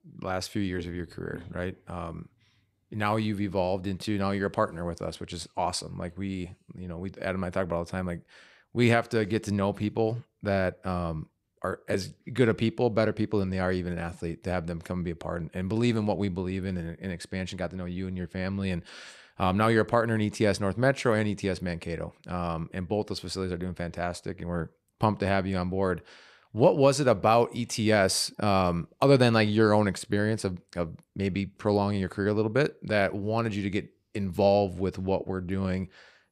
last few years of your career, mm-hmm. right? Um, now you've evolved into now you're a partner with us, which is awesome. Like we, you know, we Adam my talk about all the time. Like we have to get to know people that. um are as good a people, better people than they are even an athlete to have them come and be a part in, and believe in what we believe in and expansion, got to know you and your family. And um, now you're a partner in ETS North Metro and ETS Mankato. Um, and both those facilities are doing fantastic. And we're pumped to have you on board. What was it about ETS, um, other than like your own experience of, of maybe prolonging your career a little bit that wanted you to get involved with what we're doing